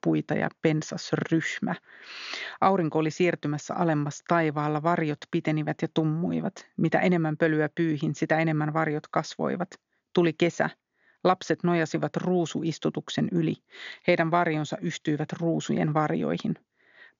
puita ja pensasryhmä. Aurinko oli siirtymässä alemmas taivaalla, varjot pitenivät ja tummuivat. Mitä enemmän pölyä pyyhin, sitä enemmän varjot kasvoivat. Tuli kesä, Lapset nojasivat ruusuistutuksen yli. Heidän varjonsa yhtyivät ruusujen varjoihin.